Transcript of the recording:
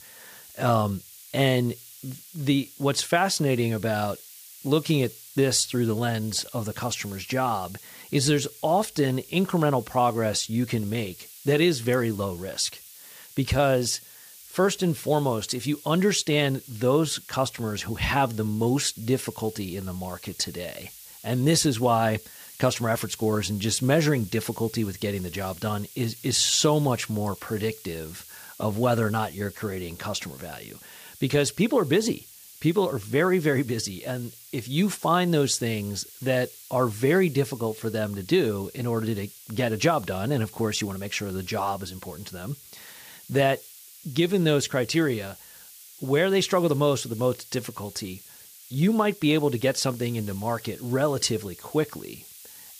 Um, and the what's fascinating about Looking at this through the lens of the customer's job is there's often incremental progress you can make that is very low risk because first and foremost, if you understand those customers who have the most difficulty in the market today, and this is why customer effort scores and just measuring difficulty with getting the job done is, is so much more predictive of whether or not you're creating customer value because people are busy. People are very, very busy. And if you find those things that are very difficult for them to do in order to get a job done, and of course you want to make sure the job is important to them, that given those criteria, where they struggle the most with the most difficulty, you might be able to get something into market relatively quickly